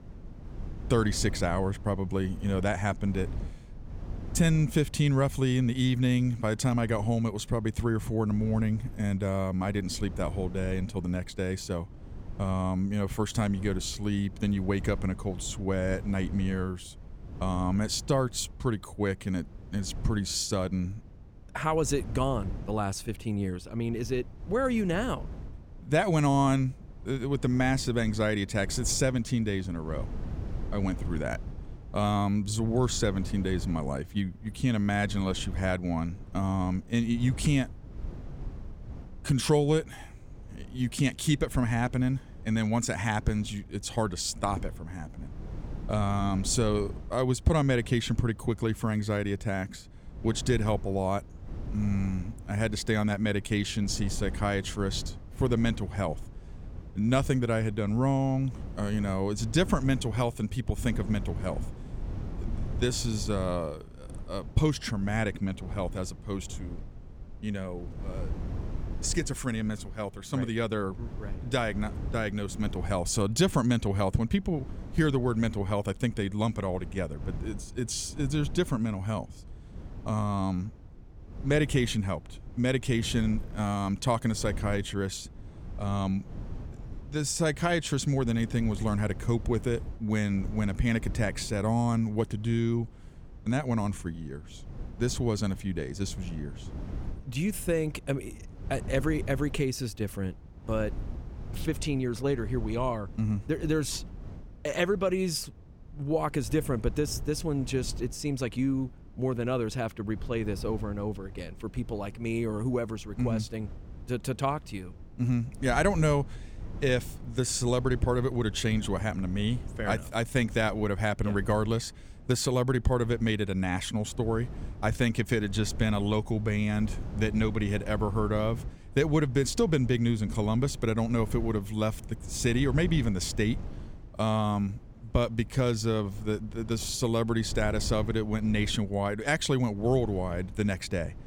thirty-six hours. Probably, you know, that happened. It. 1015 roughly in the evening by the time I got home it was probably three or four in the morning and um, I didn't sleep that whole day until the next day so um, you know first time you go to sleep then you wake up in a cold sweat nightmares um, it starts pretty quick and it is pretty sudden How has it gone the last 15 years I mean is it where are you now That went on with the massive anxiety attacks it's 17 days in a row I went through that um it was the worst 17 days of my life you you can't imagine unless you've had one um and you can't control it you can't keep it from happening and then once it happens you, it's hard to stop it from happening um so i was put on medication pretty quickly for anxiety attacks which did help a lot mm, i had to stay on that medication see psychiatrist for the mental health Nothing that I had done wrong, uh, you know. It's a different mental health than people think of mental health. This is uh, a post-traumatic mental health as opposed to, you know, uh, schizophrenia mental health or some right. of the other right. diag- diagnosed mental health. So different mental health. When people hear the word mental health, I think they lump it all together, but it's it's, it's there's different mental health. Um, medication helped. Medication. Um, talking to psychiatrists. Um, the psychiatrist more than anything was learn how to cope with it when, when a panic attack set on what to do and that went on for years this wasn't a few days this was years do you think i mean every every case is different but 15 years later here we are mm-hmm. there, there's everybody's walk is different but this this one just it seems like you more than others have to replay this over and over again for people like me or whoever's requesting mm-hmm. to, to talk to you mm-hmm. yeah i don't know if the celebrity part of it would have changed what happened to me, Fair I, I think that would have happened yeah. regardless. The celebrity part of it made it a national story. I think if it had just been a local band that nobody had ever heard of, that would have been still been big news in Columbus. But I don't know if it would have left the city or maybe even the state. Um, but because of the, the the celebrity status of it, it went nationwide. It actually, went worldwide the next day.